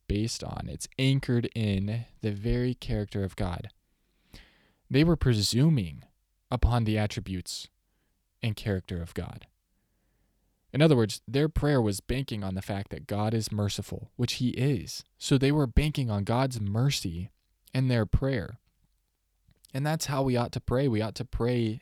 based on it's anchored in the very character of God. They were presuming upon the attributes of And character of God. In other words, their prayer was banking on the fact that God is merciful, which He is. So they were banking on God's mercy, in their prayer. And that's how we ought to pray. We ought to pray,